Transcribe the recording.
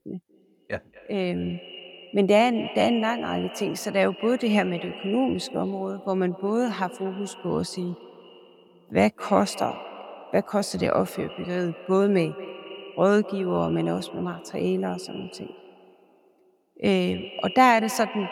Ja. Øhm, men der er en, der er en lang række ting, så der er jo både det her med det økonomiske område, hvor man både har fokus på at sige, hvad koster, hvad koster det at opføre bygget, både med rådgiver, men også med materialer og sådan nogle ting. Øh, og der er det sådan den